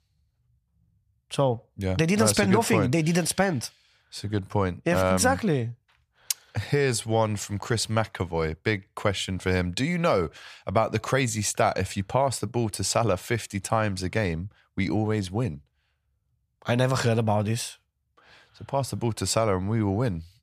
so yeah. they didn't no, spend nothing point. they didn't spend it's a good point if, exactly um, Here's one from Chris McAvoy. Big question for him. Do you know about the crazy stat if you pass the ball to Salah 50 times a game, we always win? I never heard about this. So pass the ball to Salah and we will win.